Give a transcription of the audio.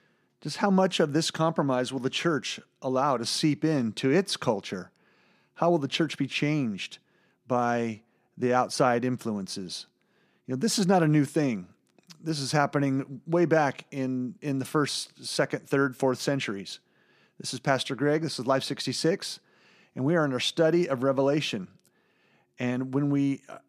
Just how much of this compromise will the church allow to seep into its culture? How will the church be changed by the outside influences? You know, this is not a new thing. This is happening way back in in the first, second, third, fourth centuries. This is Pastor Greg, this is Life 66, and we are in our study of Revelation. And when we